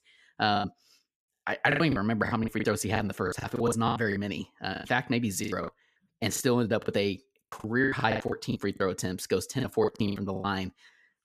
Um, I, I don't even remember how many free throws he had in the first half. It was not very many, uh, in fact, maybe zero and still ended up with a career high 14 free throw attempts goes 10 to 14 from the line.